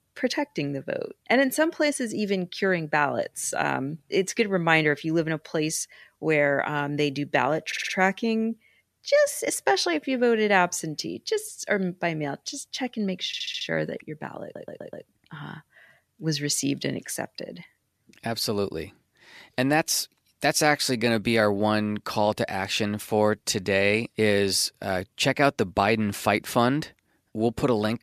protecting the vote and in some places even curing ballots um, it's a good reminder if you live in a place where um, they do ballot tracking just especially if you voted absentee just or by mail just check and make sure that your ballot uh, was received and accepted absolutely and that's that's actually going to be our one call to action for today. Is uh, check out the Biden Fight Fund. We'll put a link